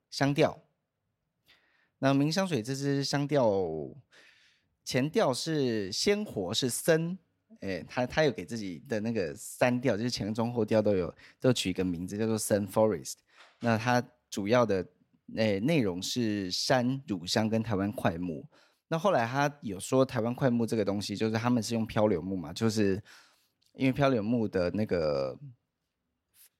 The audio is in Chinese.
香调，那名香水这支香调，前调是鲜活，是森。哎、欸，他他有给自己的那个三调，就是前中后调都有，都有取一个名字叫做森 forest。那它主要的那、欸、内容是山乳香跟台湾快木。那后来他有说台湾快木这个东西，就是他们是用漂流木嘛，就是因为漂流木的那个